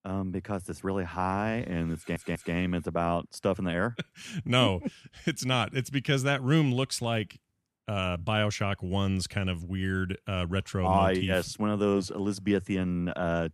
Um, because it's really high and this game is about stuff in the air. no, it's not. It's because that room looks like uh Bioshock One's kind of weird uh retro. Uh, motif. Yes, one of those Elizabethan